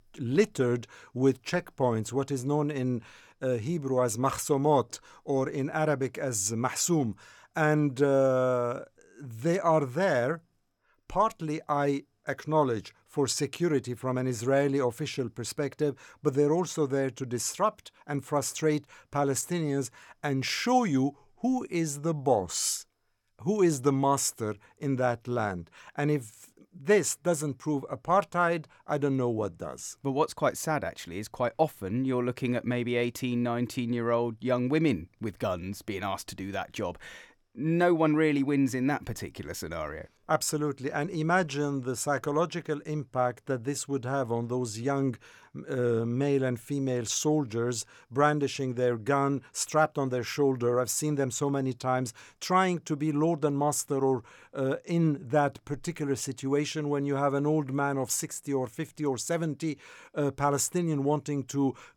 littered with checkpoints what is known in uh, Hebrew as machsomot or in Arabic as mahsoum and uh, they are there partly I acknowledge for security from an Israeli official perspective, but they're also there to disrupt and frustrate Palestinians and show you who is the boss, who is the master in that land. And if this doesn't prove apartheid, I don't know what does. But what's quite sad actually is quite often you're looking at maybe 18, 19 year old young women with guns being asked to do that job. No one really wins in that particular scenario. Absolutely, and imagine the psychological impact that this would have on those young uh, male and female soldiers brandishing their gun strapped on their shoulder. I've seen them so many times trying to be lord and master. Or uh, in that particular situation, when you have an old man of sixty or fifty or seventy a Palestinian wanting to